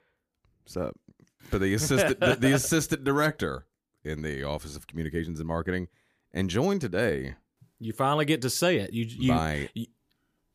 up? For the assistant, the, the assistant director in the Office of Communications and Marketing, and joined today. You finally get to say it. You. you, by, you